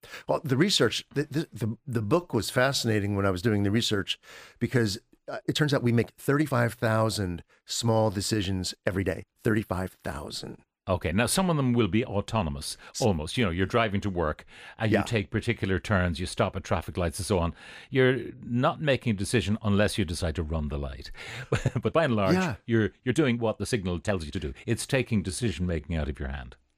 well the research the, the the the book was fascinating when i was doing the research because it turns out we make 35,000 small decisions every day 35,000. Okay. Now, some of them will be autonomous so, almost. You know, you're driving to work and yeah. you take particular turns, you stop at traffic lights and so on. You're not making a decision unless you decide to run the light. but by and large, yeah. you're, you're doing what the signal tells you to do. It's taking decision making out of your hand.